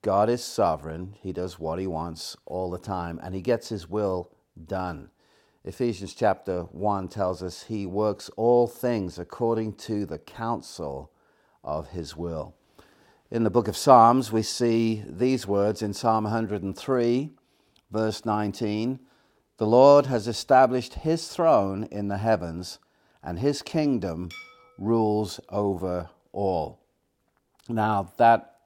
God is sovereign. He does what he wants all the time, and he gets his will done. Ephesians chapter 1 tells us he works all things according to the counsel of his will. In the book of Psalms, we see these words in Psalm 103, verse 19 The Lord has established his throne in the heavens, and his kingdom rules over all. Now, that